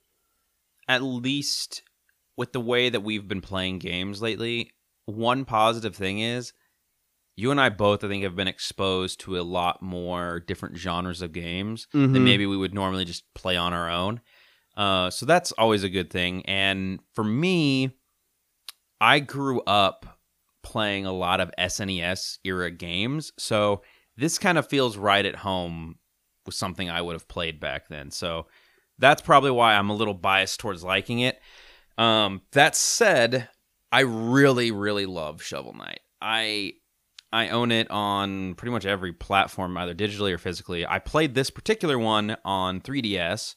at least with the way that we've been playing games lately, one positive thing is you and I both, I think, have been exposed to a lot more different genres of games mm-hmm. than maybe we would normally just play on our own. Uh, so that's always a good thing. And for me, I grew up playing a lot of snes era games so this kind of feels right at home with something i would have played back then so that's probably why i'm a little biased towards liking it um that said i really really love shovel knight i i own it on pretty much every platform either digitally or physically i played this particular one on 3ds